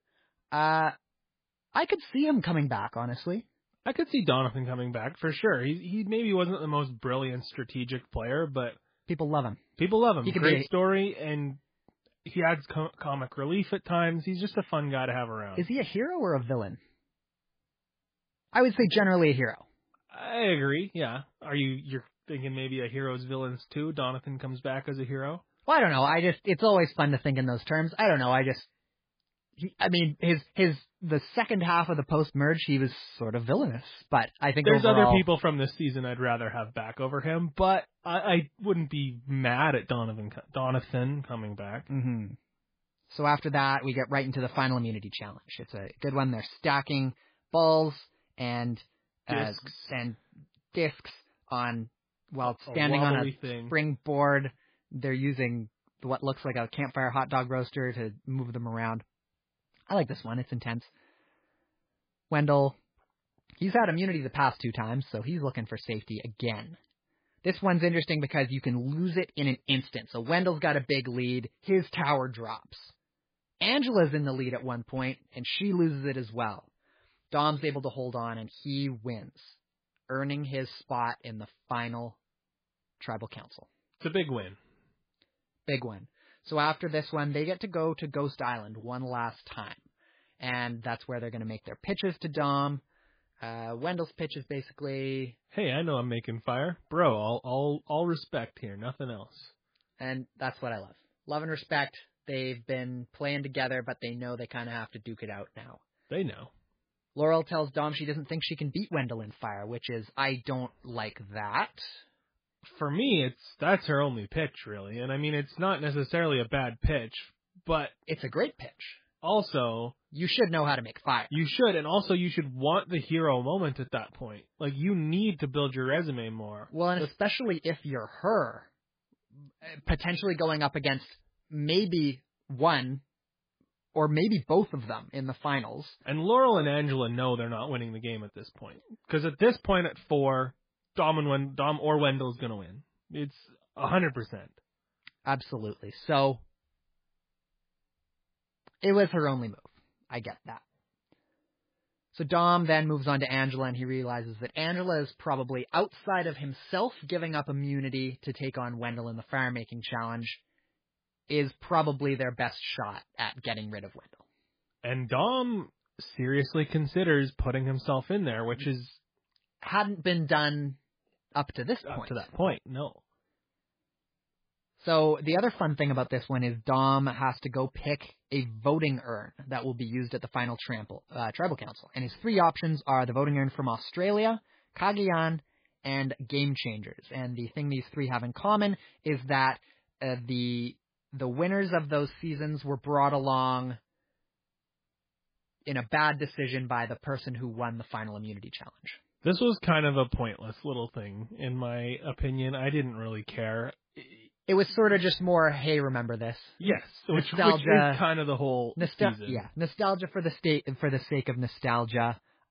Uh, I could see him coming back, honestly. I could see Donovan coming back for sure. He's, he maybe wasn't the most brilliant strategic player, but people love him. People love him. He great a- story. And he adds co- comic relief at times. He's just a fun guy to have around. Is he a hero or a villain? i would say generally a hero i agree yeah are you you're thinking maybe a hero's villains too donathan comes back as a hero well i don't know i just it's always fun to think in those terms i don't know i just he, i mean his his the second half of the post merge he was sort of villainous but i think there's overall, other people from this season i'd rather have back over him but i, I wouldn't be mad at Donovan, donathan coming back mm-hmm. so after that we get right into the final immunity challenge it's a good one they're stacking balls and uh, discs and discs on while standing a on a thing. springboard. They're using what looks like a campfire hot dog roaster to move them around. I like this one; it's intense. Wendell, he's had immunity the past two times, so he's looking for safety again. This one's interesting because you can lose it in an instant. So Wendell's got a big lead. His tower drops. Angela's in the lead at one point, and she loses it as well dom's able to hold on and he wins earning his spot in the final tribal council it's a big win big win. so after this one they get to go to ghost island one last time and that's where they're gonna make their pitches to dom uh, wendell's pitch is basically hey i know i'm making fire bro all all all respect here nothing else and that's what i love love and respect they've been playing together but they know they kind of have to duke it out now they know Laurel tells Dom she doesn't think she can beat Wendell in fire, which is I don't like that. For me, it's that's her only pitch, really, and I mean it's not necessarily a bad pitch, but it's a great pitch. Also, you should know how to make fire. You should, and also you should want the hero moment at that point. Like you need to build your resume more. Well, and the- especially if you're her, potentially going up against maybe one. Or maybe both of them in the finals. And Laurel and Angela know they're not winning the game at this point. Because at this point at four, Dom, and Wend- Dom or Wendell is going to win. It's 100%. Absolutely. So, it was her only move. I get that. So, Dom then moves on to Angela. And he realizes that Angela is probably outside of himself giving up immunity to take on Wendell in the fire making challenge. Is probably their best shot at getting rid of Wendell, and Dom seriously considers putting himself in there, which is hadn't been done up to this up point. Up to that point, no. So the other fun thing about this one is Dom has to go pick a voting urn that will be used at the final trample uh, tribal council, and his three options are the voting urn from Australia, Kagiyan, and Game Changers. And the thing these three have in common is that uh, the the winners of those seasons were brought along in a bad decision by the person who won the final immunity challenge. This was kind of a pointless little thing, in my opinion. I didn't really care. It was sort of just more, "Hey, remember this?" Yes, so nostalgia which, which is kind of the whole nostal- season. Yeah, nostalgia for the state for the sake of nostalgia.